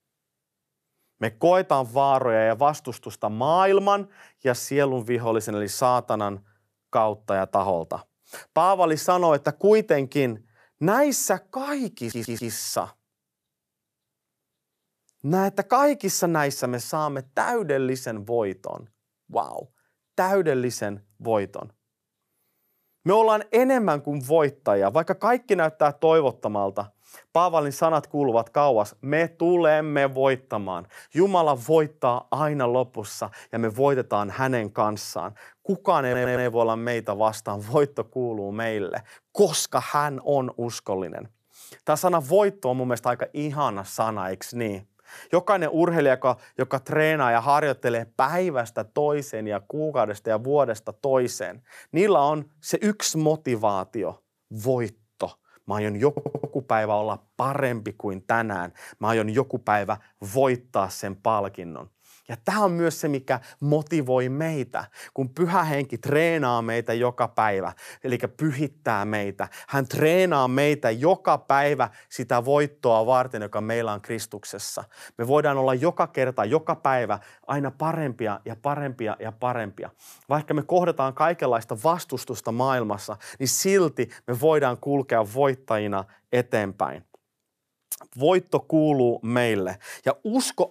Me koetaan vaaroja ja vastustusta maailman ja sielun vihollisen eli saatanan kautta ja taholta. Paavali sanoi, että kuitenkin näissä kaikissa, että kaikissa näissä me saamme täydellisen voiton. Wow, täydellisen voiton. Me ollaan enemmän kuin voittajia, vaikka kaikki näyttää toivottamalta. Paavalin sanat kuuluvat kauas. Me tulemme voittamaan. Jumala voittaa aina lopussa ja me voitetaan hänen kanssaan. Kukaan ei voi olla meitä vastaan. Voitto kuuluu meille, koska hän on uskollinen. Tämä sana voitto on mielestäni aika ihana sana, eikö niin? Jokainen urheilija, joka, joka treenaa ja harjoittelee päivästä toiseen ja kuukaudesta ja vuodesta toiseen, niillä on se yksi motivaatio, voitto. Mä aion joku päivä olla parempi kuin tänään. Mä aion joku päivä voittaa sen palkinnon. Ja tämä on myös se, mikä motivoi meitä, kun pyhä henki treenaa meitä joka päivä, eli pyhittää meitä. Hän treenaa meitä joka päivä sitä voittoa varten, joka meillä on Kristuksessa. Me voidaan olla joka kerta, joka päivä aina parempia ja parempia ja parempia. Vaikka me kohdataan kaikenlaista vastustusta maailmassa, niin silti me voidaan kulkea voittajina eteenpäin. Voitto kuuluu meille ja usko